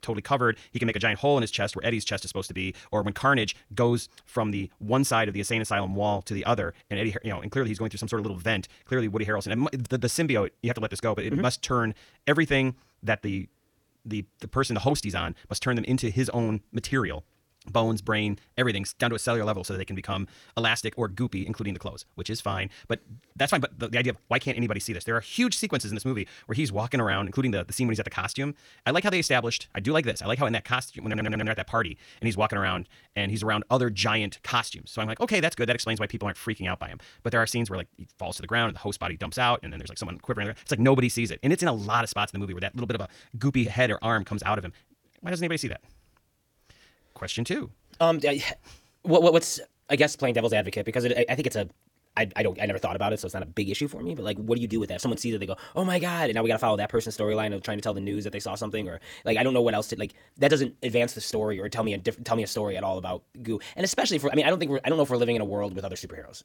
totally covered, he can make a giant hole in his chest where Eddie's chest is supposed to be. Or when Carnage goes from the one side of the insane asylum wall to the other, and Eddie, you know, and clearly he's going through some sort of little vent. Clearly, Woody Harrelson, and the the symbiote. You have to let this go, but it mm-hmm. must turn everything that the the. The person, the host he's on, must turn them into his own material, bones, brain, everything down to a cellular level so that they can become elastic or goopy, including the clothes, which is fine. But that's fine. But the, the idea of why can't anybody see this? There are huge sequences in this movie where he's walking around, including the, the scene when he's at the costume. I like how they established, I do like this. I like how in that costume, when they're at that party and he's walking around, and he's around other giant costumes. So I'm like, okay, that's good. That explains why people aren't freaking out by him. But there are scenes where like he falls to the ground and the host body dumps out and then there's like someone quivering on the ground. It's like nobody sees it. And it's in a lot of spots in the movie where that little bit of a goopy head or arm comes out of him. Why doesn't anybody see that? Question 2. Um I, what what what's I guess playing Devil's Advocate because it, I, I think it's a I, I don't i never thought about it so it's not a big issue for me but like what do you do with that if someone sees it they go oh my god and now we got to follow that person's storyline of trying to tell the news that they saw something or like i don't know what else to like that doesn't advance the story or tell me, a diff- tell me a story at all about goo and especially for i mean i don't think we're i don't know if we're living in a world with other superheroes